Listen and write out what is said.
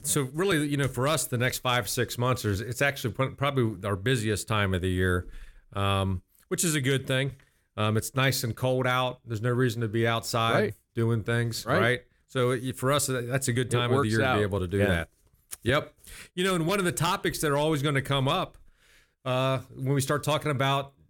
so really you know for us the next 5 6 months is it's actually probably our busiest time of the year um which is a good thing um, it's nice and cold out there's no reason to be outside right. doing things right, right? so it, for us that's a good time of the year out. to be able to do yeah. that yep you know and one of the topics that are always going to come up uh, when we start talking about